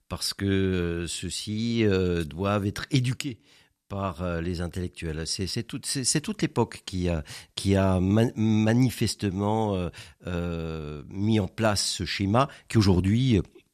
parce que ceux-ci doivent être éduqués par les intellectuels. C'est, c'est, tout, c'est, c'est toute l'époque qui a, qui a manifestement mis en place ce schéma qui aujourd'hui